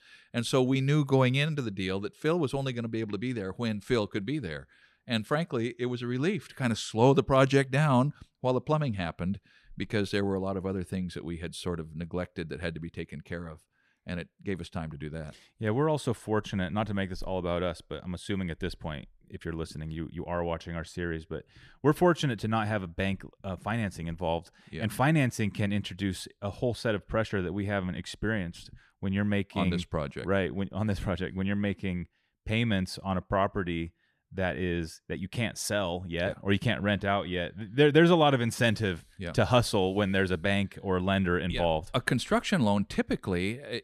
And so we knew going into the deal that Phil was only going to be able to be there when Phil could be there. And frankly, it was a relief to kind of slow the project down while the plumbing happened because there were a lot of other things that we had sort of neglected that had to be taken care of. And it gave us time to do that. Yeah, we're also fortunate, not to make this all about us, but I'm assuming at this point, if you're listening, you, you are watching our series, but we're fortunate to not have a bank uh, financing involved. Yeah. And financing can introduce a whole set of pressure that we haven't experienced when you're making on this project. Right. When, on this project, when you're making payments on a property that is that you can't sell yet yeah. or you can't rent out yet, there, there's a lot of incentive yeah. to hustle when there's a bank or a lender involved. Yeah. A construction loan, typically,